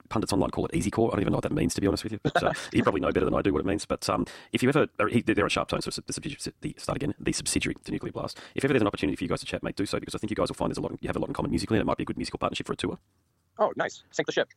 Pundits online call it easy core. I don't even know what that means, to be honest with you. But uh, you probably know better than I do what it means. But um, if you ever there are sharp tones, so the the Start again. The subsidiary to nuclear blast. If ever there's an opportunity for you guys to chat, mate, do so because I think you guys will find there's a lot in, you have a lot in common musically, and it might be a good musical partnership for a tour. Oh, nice. Sink the ship.